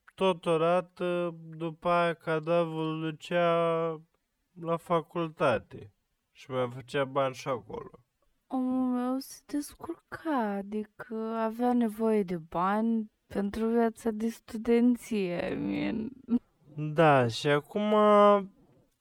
totodată după aia cadavrul ducea la facultate și mai făcea bani și acolo. Omul meu se descurca, adică avea nevoie de bani pentru viața de studenție. I mean. Da, și acum